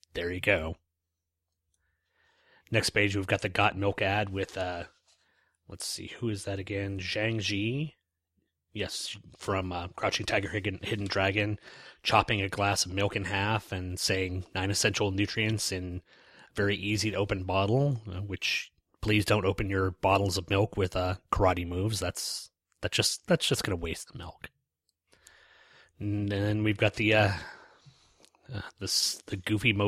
there you go next page we've got the got milk ad with uh let's see who is that again zhang zhi Yes, from uh, Crouching Tiger, Hidden Dragon, chopping a glass of milk in half and saying nine essential nutrients in a very easy to open bottle. Which, please don't open your bottles of milk with uh, karate moves. That's that just that's just gonna waste the milk. And then we've got the uh, uh this, the goofy